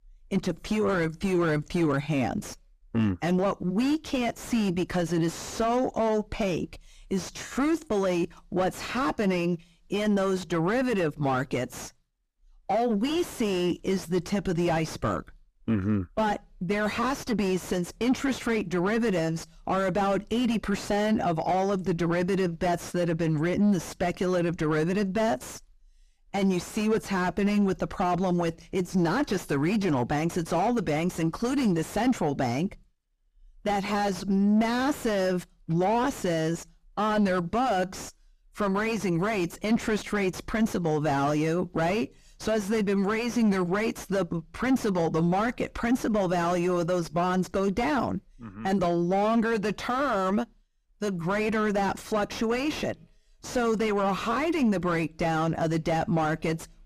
into fewer and fewer and fewer hands. Mm. And what we can't see because it is so opaque is truthfully what's happening in those derivative markets, all we see is the tip of the iceberg. Mm-hmm. But there has to be, since interest rate derivatives are about 80% of all of the derivative bets that have been written, the speculative derivative bets. And you see what's happening with the problem with it's not just the regional banks, it's all the banks, including the central bank that has massive losses on their books from raising rates interest rates principal value right so as they've been raising their rates the principal the market principal value of those bonds go down mm-hmm. and the longer the term the greater that fluctuation so they were hiding the breakdown of the debt markets